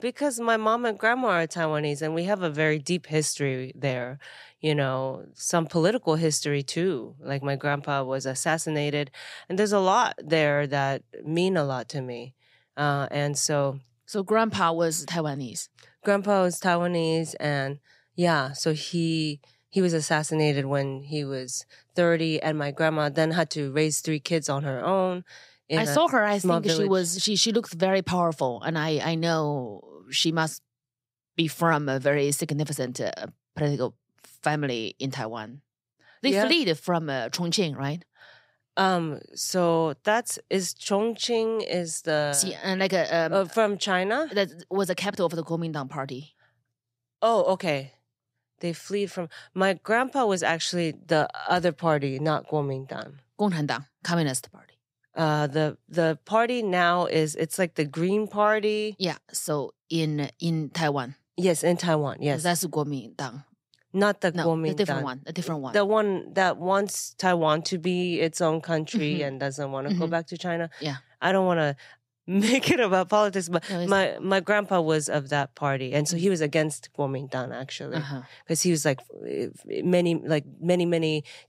because my mom and grandma are Taiwanese, and we have a very deep history there. You know, some political history too. Like my grandpa was assassinated, and there's a lot there that mean a lot to me. Uh, and so, so grandpa was Taiwanese. Grandpa was Taiwanese, and yeah, so he he was assassinated when he was 30, and my grandma then had to raise three kids on her own. In I saw her. I think village. she was she. She looks very powerful, and I I know she must be from a very significant uh, political family in Taiwan. They yeah. fled from uh, Chongqing, right? Um. So that's is Chongqing is the See, and like uh, um, uh, from China that was the capital of the Kuomintang party. Oh, okay. They fled from my grandpa was actually the other party, not Kuomintang. Konghantan, communist party. Uh, the the party now is it's like the Green Party. Yeah. So in in Taiwan. Yes, in Taiwan. Yes. That's Dang. not the Guomintang. No, a different one. A different one. The one that wants Taiwan to be its own country mm-hmm. and doesn't want to mm-hmm. go back to China. Yeah. I don't want to make it about politics, but no, my my grandpa was of that party, and so he was against Guomintang actually, because uh-huh. he was like many like many many